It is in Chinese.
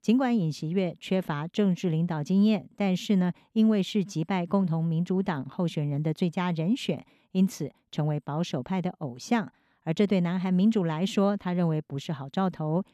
尽管尹锡悦缺乏政治领导经验，但是呢，因为是击败共同民主党候选人的最佳人选，因此成为保守派的偶像。而这对南韩民主来说，他认为不是好兆头。